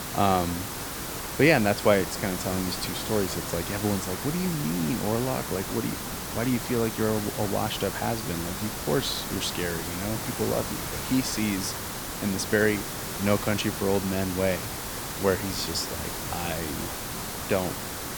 um but yeah, and that's why it's kind of telling these two stories. It's like everyone's like, "What do you mean, Orlok? Like, what do you? Why do you feel like you're a washed up has been? Like, of course you're scary. You know, people love you." But he sees in this very "No Country for Old Men" way, where he's just like, "I don't